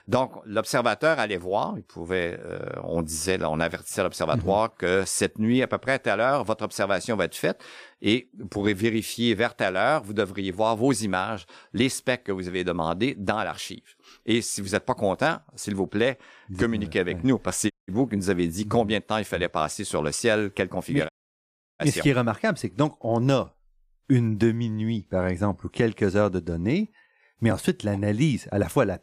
Donc l'observateur allait voir, il pouvait, euh, on disait, là, on avertissait à l'observatoire mm-hmm. que cette nuit à peu près à telle heure, votre observation va être faite et vous pourrez vérifier vers telle heure, vous devriez voir vos images, les specs que vous avez demandés dans l'archive. Et si vous n'êtes pas content, s'il vous plaît, communiquez avec ouais. nous, parce que c'est vous qui nous avez dit combien de temps il fallait passer sur le ciel, quelle configuration. Et ce qui est remarquable, c'est que donc on a une demi-nuit, par exemple, ou quelques heures de données, mais ensuite l'analyse, à la fois la